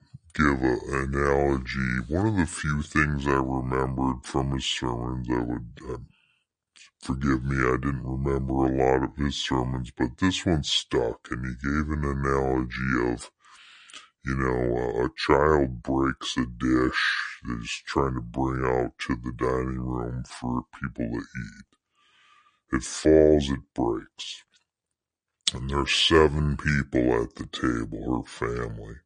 give a, an analogy one of the few things i remembered from his sermons i would uh, forgive me i didn't remember a lot of his sermons but this one stuck and he gave an analogy of you know a, a child breaks a dish that he's trying to bring out to the dining room for people to eat it falls it breaks and there's seven people at the table her family